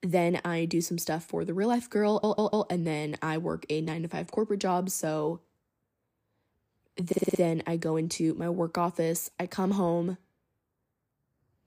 then i do some stuff for the real life girl and then i work a 9 to 5 corporate job so then I go into my work office, I come home,